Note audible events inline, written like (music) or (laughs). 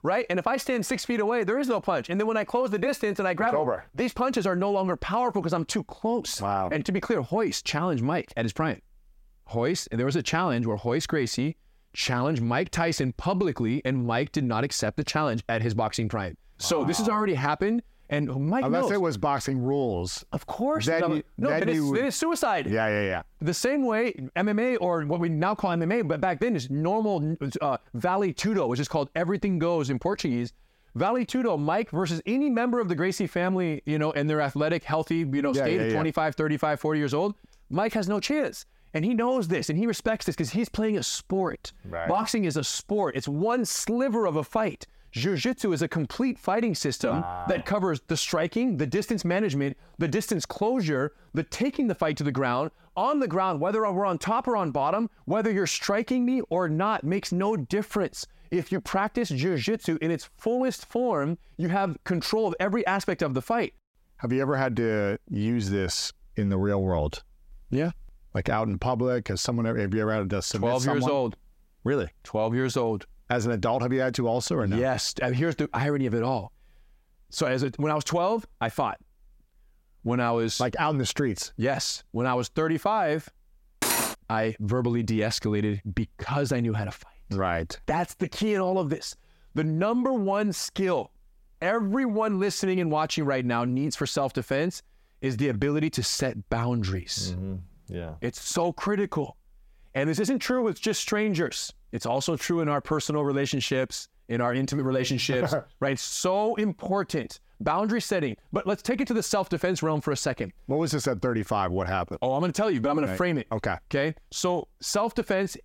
Right? And if I stand six feet away, there is no punch. And then when I close the distance and I grab him, these punches are no longer powerful because I'm too close. Wow. And to be clear, Hoist challenged Mike at his prime. Hoist, and there was a challenge where Hoist Gracie Challenge Mike Tyson publicly, and Mike did not accept the challenge at his boxing prime. Wow. So this has already happened, and Mike I knows it was boxing rules. Of course, that that you, no, but it's would... it is suicide. Yeah, yeah, yeah. The same way MMA or what we now call MMA, but back then is normal uh, Valley Tudo, which is called everything goes in Portuguese Valley Tudo. Mike versus any member of the Gracie family, you know, and their athletic, healthy, you know, yeah, state yeah, of 25, yeah. 35, 40 years old. Mike has no chance. And he knows this and he respects this because he's playing a sport. Right. Boxing is a sport. It's one sliver of a fight. Jiu jitsu is a complete fighting system wow. that covers the striking, the distance management, the distance closure, the taking the fight to the ground, on the ground, whether we're on top or on bottom, whether you're striking me or not, makes no difference. If you practice Jiu jitsu in its fullest form, you have control of every aspect of the fight. Have you ever had to use this in the real world? Yeah. Like out in public, as someone ever been around to Twelve someone? years old, really? Twelve years old. As an adult, have you had to also? Or no? yes. I mean, here's the irony of it all. So, as a, when I was 12, I fought. When I was like out in the streets, yes. When I was 35, I verbally de-escalated because I knew how to fight. Right. That's the key in all of this. The number one skill everyone listening and watching right now needs for self-defense is the ability to set boundaries. Mm-hmm yeah. it's so critical and this isn't true with just strangers it's also true in our personal relationships in our intimate relationships (laughs) right so important boundary setting but let's take it to the self-defense realm for a second what was this at 35 what happened oh i'm gonna tell you but i'm gonna right. frame it okay okay so self-defense